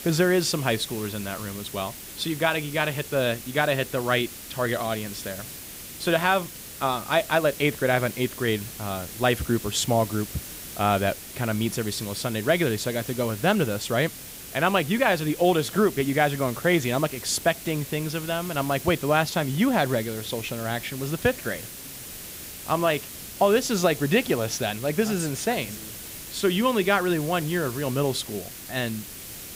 there is some high schoolers in that room as well so you've gotta, you you got hit the you got to hit the right target audience there so to have uh, I, I let eighth grade I have an eighth grade uh, life group or small group uh, that kind of meets every single Sunday regularly so I got to go with them to this right and I'm like, you guys are the oldest group but you guys are going crazy and I'm like expecting things of them and I'm like, wait the last time you had regular social interaction was the fifth grade. I'm like, oh, this is like ridiculous then like this That's is insane. Crazy. So you only got really one year of real middle school, and